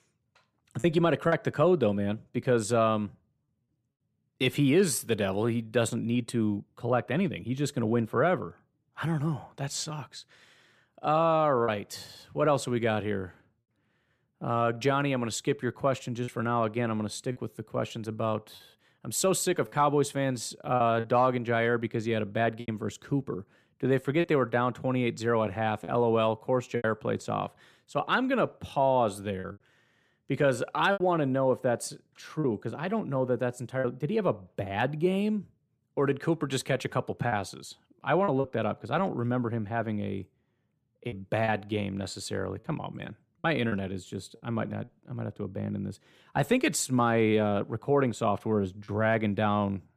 I think you might have cracked the code, though, man, because um, if he is the devil, he doesn't need to collect anything. He's just going to win forever. I don't know. That sucks. All right. What else have we got here? Uh, Johnny, I'm going to skip your question just for now. Again, I'm going to stick with the questions about I'm so sick of Cowboys fans' uh, dog and Jair because he had a bad game versus Cooper do they forget they were down 28-0 at half lol course gyre plates off so i'm going to pause there because i want to know if that's true because i don't know that that's entirely did he have a bad game or did cooper just catch a couple passes i want to look that up because i don't remember him having a, a bad game necessarily come on man my internet is just i might not i might have to abandon this i think it's my uh, recording software is dragging down